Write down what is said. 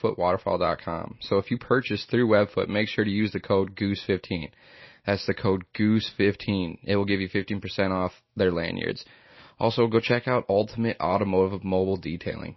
So if you purchase through Webfoot, make sure to use the code Goose15. That's the code Goose15. It will give you 15% off their lanyards. Also go check out Ultimate Automotive Mobile Detailing.